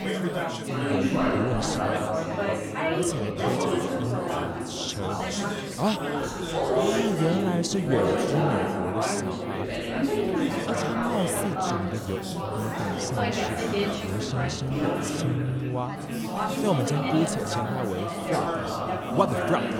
，怎么有一个不认识的阿姨，而且还推着一个婴儿车啊啊、哦！原来是远居美国的小阿姨，而且她貌似长得有一点点像是活生生的青蛙。所以，我们先姑且称他为 Frog 好了。What the Frog？OK，